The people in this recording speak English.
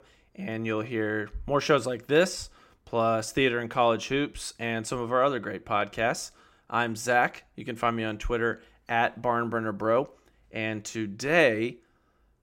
and you'll hear more shows like this, plus Theater and College Hoops, and some of our other great podcasts. I'm Zach. You can find me on Twitter at BarnburnerBro, and today.